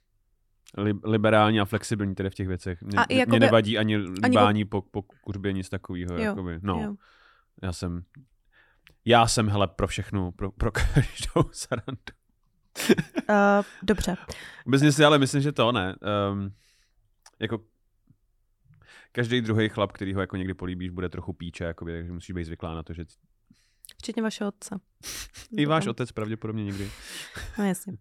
liberální a flexibilní tedy v těch věcech. Mě, a jakoby... mě nevadí ani líbání ani o... po, po kurbě nic takového. No jo. Já jsem, já jsem hele pro všechnu, pro, pro každou sarandu. Uh, dobře. Bez si ale myslím, že to ne. Um, jako, Každý druhý chlap, který ho jako někdy políbíš, bude trochu píče, jakoby, takže musíš být zvyklá na to. že. Včetně vašeho otce. I váš otec pravděpodobně někdy. No jasně.